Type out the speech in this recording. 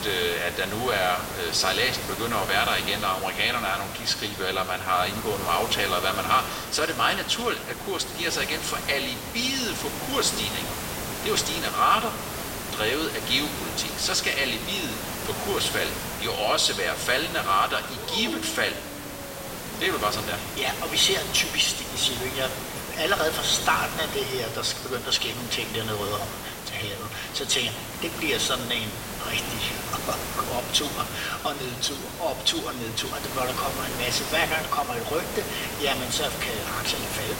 øh, at der nu er øh, sejladsen begynder at være der igen, og amerikanerne er nogle gidskribe, eller man har indgået nogle aftaler eller hvad man har, så er det meget naturligt, at kursen giver sig igen for alibiet for kursstigninger. Det er jo stigende rater, drevet af geopolitik. Så skal alibiet for kursfald jo også være faldende rater i givet fald. Det er jo bare sådan der. Ja, og vi ser at typisk i shipping. Jeg, allerede fra starten af det her, der skal begyndte at ske nogle ting dernede til Rødehavet, så tænker det bliver sådan en rigtig optur og nedtur, optur og nedtur, hvor der kommer en masse, hver gang der kommer et rygte, jamen så kan aktierne falde